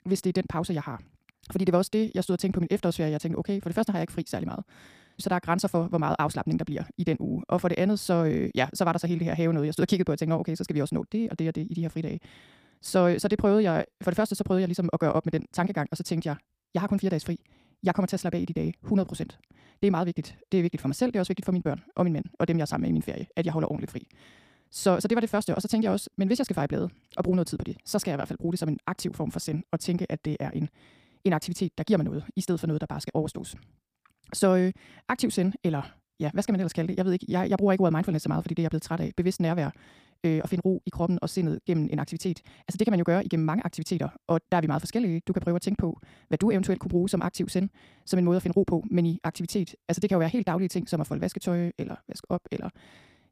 Hvis det er den pause, jeg har. Fordi det var også det, jeg stod og tænkte på min efterårsferie. Jeg tænkte, okay, for det første har jeg ikke fri særlig meget. Så der er grænser for, hvor meget afslappning der bliver i den uge. Og for det andet, så, øh, ja, så var der så hele det her have noget. Jeg stod og kiggede på og tænkte, nå, okay, så skal vi også nå det og det og det, og det i de her fridage. Så, øh, så det prøvede jeg. For det første, så prøvede jeg ligesom at gøre op med den tankegang. Og så tænkte jeg, jeg har kun fire dages fri. Jeg kommer til at slappe af i de dage 100%. Det er meget vigtigt. Det er vigtigt for mig selv, det er også vigtigt for mine børn og min mand og dem jeg er sammen med i min ferie, at jeg holder ordentligt fri. Så, så det var det første, og så tænkte jeg også, men hvis jeg skal feje bladet og bruge noget tid på det, så skal jeg i hvert fald bruge det som en aktiv form for sind og tænke at det er en en aktivitet der giver mig noget i stedet for noget der bare skal overstås. Så øh, aktiv sind, eller ja, hvad skal man ellers kalde det? Jeg ved ikke, jeg, jeg bruger ikke ordet mindfulness så meget, fordi det jeg er jeg blevet træt af. Bevidst nærvær og øh, finde ro i kroppen og sindet gennem en aktivitet. Altså det kan man jo gøre igennem mange aktiviteter, og der er vi meget forskellige. Du kan prøve at tænke på, hvad du eventuelt kunne bruge som aktiv sind, som en måde at finde ro på, men i aktivitet. Altså det kan jo være helt daglige ting, som at folde vasketøj, eller vaske op, eller